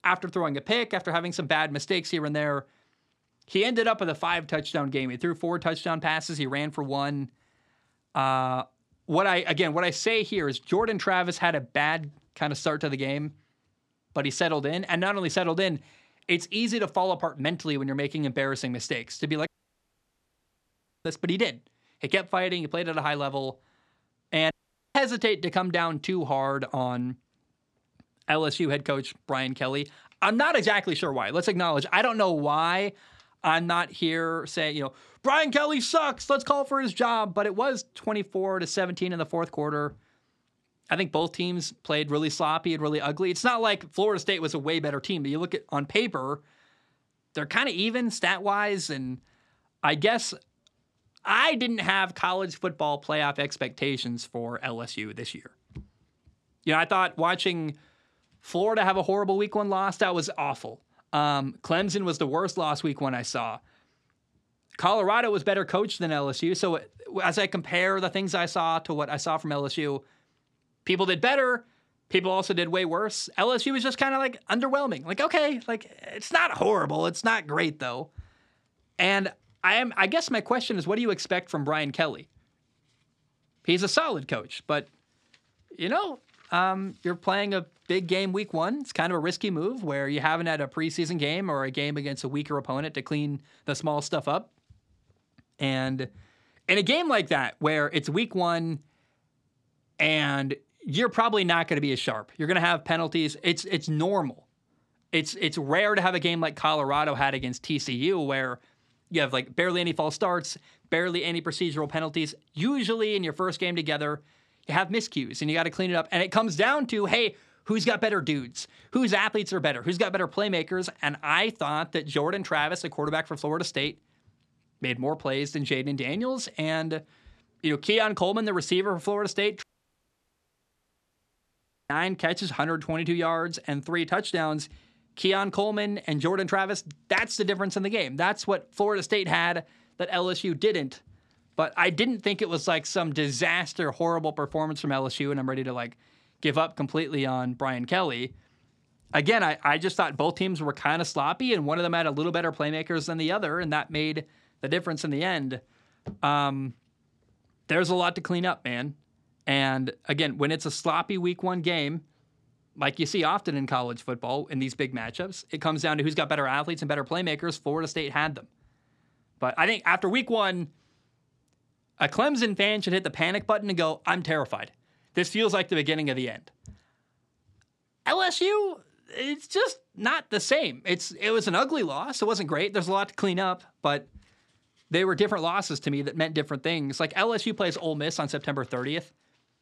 After throwing a pick, after having some bad mistakes here and there, he ended up with a five-touchdown game. He threw four touchdown passes. He ran for one. Uh what I again, what I say here is Jordan Travis had a bad kind of start to the game, but he settled in. And not only settled in, it's easy to fall apart mentally when you're making embarrassing mistakes. To be like, this. But he did. He kept fighting, he played at a high level. And hesitate to come down too hard on LSU head coach Brian Kelly. I'm not exactly sure why. Let's acknowledge. I don't know why I'm not here saying, you know, Brian Kelly sucks. Let's call for his job. But it was 24 to 17 in the fourth quarter. I think both teams played really sloppy and really ugly. It's not like Florida State was a way better team, but you look at on paper, they're kind of even stat wise. And I guess. I didn't have college football playoff expectations for LSU this year. You know, I thought watching Florida have a horrible week one loss that was awful. Um, Clemson was the worst loss week one I saw. Colorado was better coached than LSU, so it, as I compare the things I saw to what I saw from LSU, people did better. People also did way worse. LSU was just kind of like underwhelming. Like okay, like it's not horrible. It's not great though, and. I, am, I guess my question is, what do you expect from Brian Kelly? He's a solid coach, but you know, um, you're playing a big game week one. It's kind of a risky move where you haven't had a preseason game or a game against a weaker opponent to clean the small stuff up. And in a game like that, where it's week one, and you're probably not going to be as sharp. You're going to have penalties. It's it's normal. It's it's rare to have a game like Colorado had against TCU where you have like barely any false starts barely any procedural penalties usually in your first game together you have miscues and you got to clean it up and it comes down to hey who's got better dudes whose athletes are better who's got better playmakers and i thought that jordan travis the quarterback for florida state made more plays than jaden daniels and you know keon coleman the receiver for florida state transferred nine catches 122 yards and three touchdowns keon coleman and jordan travis that's the difference in the game that's what florida state had that lsu didn't but i didn't think it was like some disaster horrible performance from lsu and i'm ready to like give up completely on brian kelly again i, I just thought both teams were kind of sloppy and one of them had a little better playmakers than the other and that made the difference in the end um, there's a lot to clean up man and again when it's a sloppy week one game like you see often in college football in these big matchups, it comes down to who's got better athletes and better playmakers. Florida State had them. But I think after week one, a Clemson fan should hit the panic button and go, I'm terrified. This feels like the beginning of the end. LSU, it's just not the same. It's, it was an ugly loss. It wasn't great. There's a lot to clean up, but they were different losses to me that meant different things. Like LSU plays Ole Miss on September 30th.